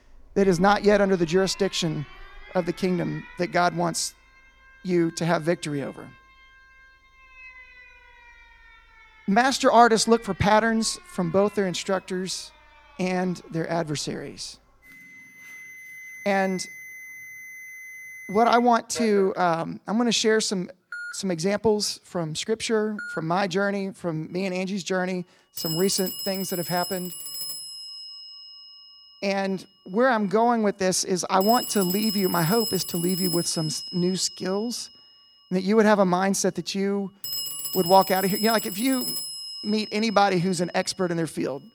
that is not yet under the jurisdiction of the kingdom that God wants you to have victory over. Master artists look for patterns from both their instructors and their adversaries. And what I want to um, I'm going to share some some examples from Scripture, from my journey, from me and Angie's journey, some recent things that have happened, and. Where I'm going with this is I want to leave you my hope is to leave you with some new skills and that you would have a mindset that you would walk out of here you know like if you meet anybody who's an expert in their field